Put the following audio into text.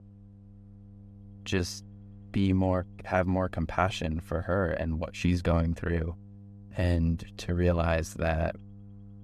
just be more have more compassion for her and what she's going through and to realize that